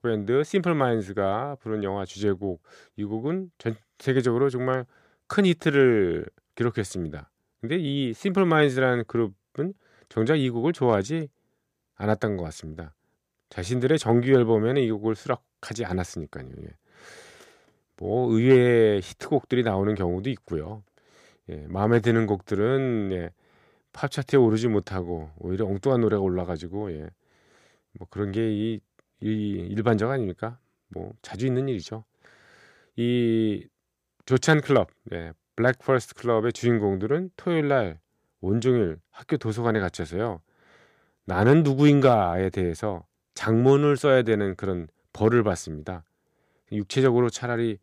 심플마인즈가 부른 영화 주제곡 이 곡은 전 세계적으로 정말 큰 히트를 기록했습니다. 그런데 이 심플마인즈라는 그룹은 정작 이 곡을 좋아하지 않았던 것 같습니다. 자신들의 정규 앨범에는 이 곡을 수락하지 않았으니까요. 예. 뭐, 의외의 히트곡들이 나오는 경우도 있고요. 예, 마음에 드는 곡들은, 예, 팝차트에 오르지 못하고, 오히려 엉뚱한 노래가 올라가지고, 예, 뭐 그런 게 이, 이 일반적 아닙니까? 뭐, 자주 있는 일이죠. 이조찬 클럽, 예, 블랙 퍼스트 클럽의 주인공들은 토요일 날, 온종일 학교 도서관에 갇혀서요, 나는 누구인가에 대해서 장문을 써야 되는 그런 벌을 받습니다. 육체적으로 차라리